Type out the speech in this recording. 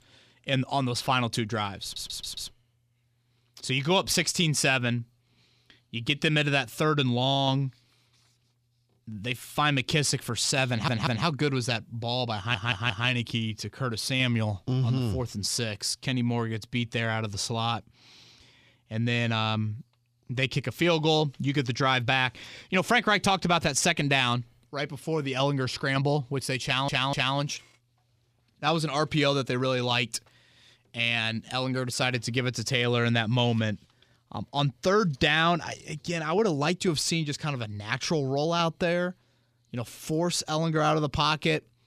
in, on those final two drives. So you go up 16 7. You get them into that third and long. They find McKissick for seven. How good was that ball by Heineke to Curtis Samuel mm-hmm. on the fourth and six? Kenny Moore gets beat there out of the slot. And then, um, they kick a field goal. You get the drive back. You know, Frank Reich talked about that second down right before the Ellinger scramble, which they challenged. That was an RPO that they really liked. And Ellinger decided to give it to Taylor in that moment. Um, on third down, I, again, I would have liked to have seen just kind of a natural rollout there, you know, force Ellinger out of the pocket.